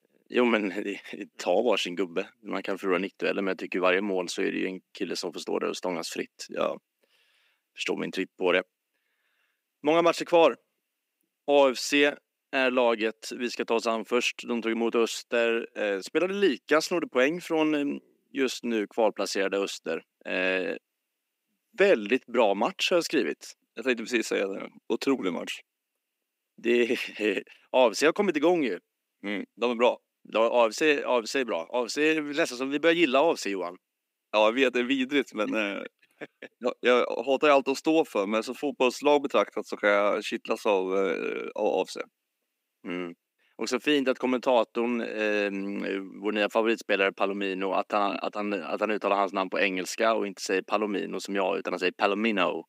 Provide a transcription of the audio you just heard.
Jo, men ta sin gubbe. Man kan förlora eller, men jag tycker varje mål så är det ju en kille som förstår det och stångas fritt. Jag förstår min tripp på det. Många matcher kvar. AFC är laget vi ska ta oss an först. De tog emot Öster, eh, spelade lika, snodde poäng från just nu kvalplacerade Öster. Eh, väldigt bra match, har jag skrivit. Jag tänkte precis säga det. Ja. Otrolig match. Det är, AFC har kommit igång gång, ju. Mm, de är bra. AFC, AFC är bra. AFC är nästan som vi börjar gilla AFC, Johan. Ja, jag vet. Det är vidrigt, men... Eh... Ja, jag hatar allt att stå för, men som fotbollslag betraktat så kan jag kittlas av, av, av mm. Och så fint att kommentatorn, eh, vår nya favoritspelare Palomino, att han, att, han, att han uttalar hans namn på engelska och inte säger Palomino som jag, utan han säger Palomino.